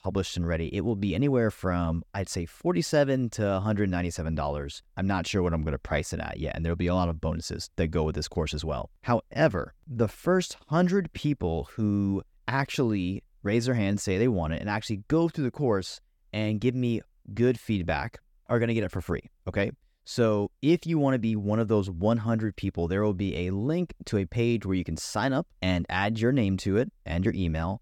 and ready, it will be anywhere from I'd say forty-seven to one hundred ninety-seven dollars. I'm not sure what I'm going to price it at yet, and there will be a lot of bonuses that go with this course as well. However, the first hundred people who actually raise their hand, say they want it, and actually go through the course and give me good feedback are going to get it for free. Okay, so if you want to be one of those one hundred people, there will be a link to a page where you can sign up and add your name to it and your email.